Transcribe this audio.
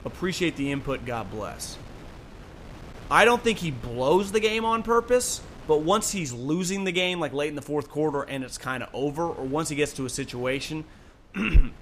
appreciate the input god bless i don't think he blows the game on purpose but once he's losing the game like late in the fourth quarter and it's kind of over or once he gets to a situation